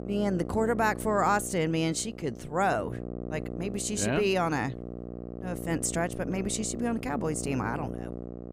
man the quarterback for austin man she could throw like maybe she yeah. should be on a no offense stretch but maybe she should be on the cowboys team i don't know